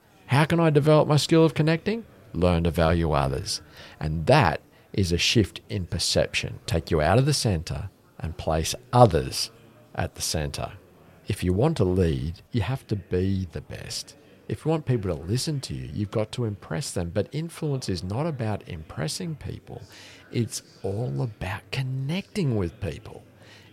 How can I develop my skill of connecting? Learn to value others. And that is a shift in perception. Take you out of the center and place others at the center. If you want to lead, you have to be the best. If you want people to listen to you, you've got to impress them. But influence is not about impressing people, it's all about connecting with people.